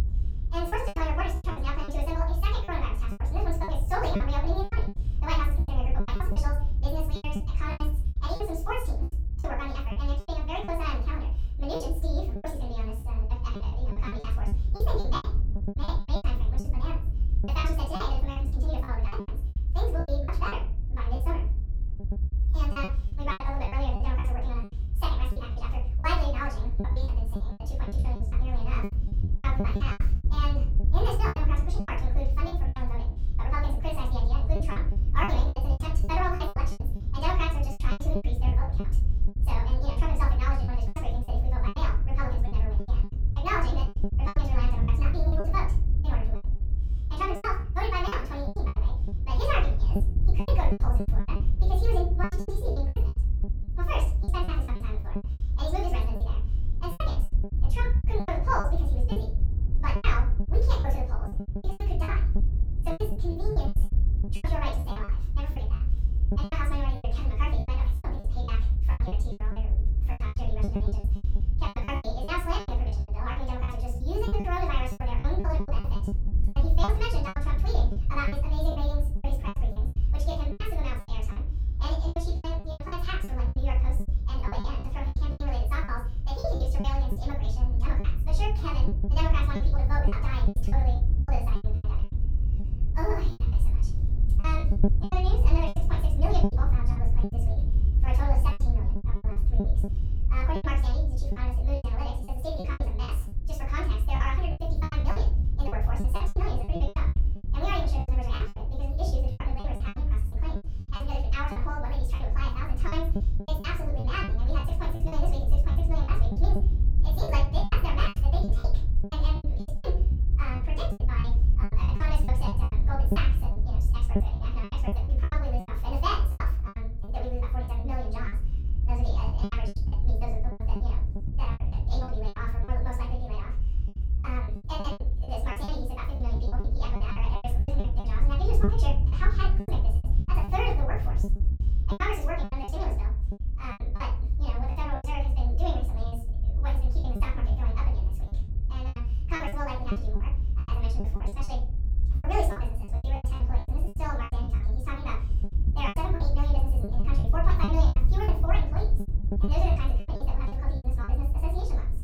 And sources are telling reporters that Trump is now planning to assemble a second coronavirus task force. And this one's focused solely on reopening the economy. The White House is considering a group of White House officials, business leaders, economists, and even some sports teams to work on the effort. And they're keeping a very close eye on the calendar. Mnuchin, Steve, of course, he's going to be on this uh, econ- uh, you know, economy task force. He's thinking May, May, May timeframe, which is bananas but fauci said today that if americans continue to follow the guidelines, things will be much better by midsummer. and uh, we brought up a little bit earlier that the democrats are working on a second rescue package after widely acknowledging what we have been saying, that 2.2 trillion is not nearly enough, probably by half. and in this bill, democrats are pushing hard to include funding for mail-in voting. but republicans have criticized the idea, including trump. Arguing that it's an attempt to federalize elections and Democrats are just trying to increase their vote count. So, and, you know, Trump himself acknowledged in one of his press briefings that if we vote by mail, Republicans would never win again, acknowledging that Republicans rely on Democrats not being able to vote in order to win. And Trump himself voted by mail in 2018, by the way. But his argument is he couldn't go to the polls in Florida because he was in Washington, D.C., being president. Well, first, he spends half his fucking time in Florida, and he's moved his residency there. And second, Trump couldn't go to the polls because he was busy, but now we can't go to the polls because we could die. So his convenience trumps your right to stay alive. Never forget that. And now, House Minority Leader Kevin McCarthy, who I, don't, I still don't think has paid back fraud guarantee for all their furtosh, dirty Russian donations. Kevin McCarthy is now slamming the provision in the bill, arguing Democrats are just using the coronavirus for their own political benefit. But he fails to mention Donald Trump tweeting about his amazing ratings for his press briefings, which give him massive amounts of airtime, and in which he plant, you know plants hacks from like the New York Post and OAN to throw him campaign related softballs that he can use to rail against immigration and Democrats. But sure, Kevin the Democrats wanting people to vote without dying is totally politicizing the pandemic. Oh, I hate that guy so much. Um, in other news, another 6.6 million people filed jobless claims this week for a total of 17 million over the last three weeks. Uh, according to Mark Zandi, he's a chief economist at Moody's Analytics, he says the state of the economy is a mess. Just for context, there are 155 million in the workforce, and 17 million is a pretty big chunk. And we aren't even sure those numbers are accurate because of the issues the Department of Labor is having in processing claims. As we know, there's been hours on hold. One lady's tried to apply a thousand times. It's absolutely maddening. And we had 6.6 million this week and 6.6 million last week, which means it seems like they, that's their max that they can take. And and it's been uh, predicted by um economists folks at um, Goldman Sachs and you know just experts uh, you know economic experts that we could probably lose about f- and the Fed itself um, that we lose about 47 million jobs those are the uh, an average that means those are the ones that you know that are able to be laid off or more most likely to be laid off um, and and this Mark Sandy, he said about 50 million people, he, he echoed that are at, at risk of losing their their jobs. and that gives you a small picture of how cataclysmic this is. That's a third of the workforce. And Congress is working on another stimulus bill. Um, but you know, what the Federal Reserve has been doing recently is what has been keeping the stock market going up again this week. And uh, Congress will likely have to do more, uh, as I mentioned before, especially, for really small businesses with fewer than 10 employees and this is still mark Zandi talking he's talking about there are 7.8 million businesses in, in the country 4.5 million have fewer than four employees and those are the kinds of companies that will have difficulties in the small business association loans